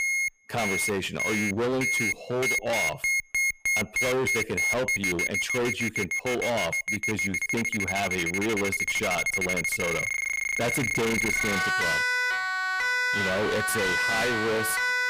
conversation. Are you willing to hold off? On players that can help you and trades you can pull off because you think you have a realistic shot to land Soto, that's a dangerous game to play. You know, it's a high risk,